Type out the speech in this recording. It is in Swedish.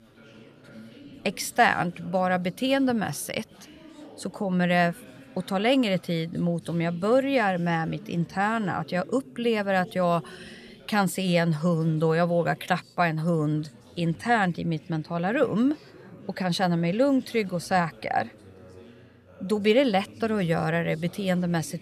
externt, bara beteendemässigt, så kommer det att ta längre tid mot om jag börjar med mitt interna, att jag upplever att jag kan se en hund och jag vågar klappa en hund internt i mitt mentala rum och kan känna mig lugn, trygg och säker. Då blir det lättare att göra det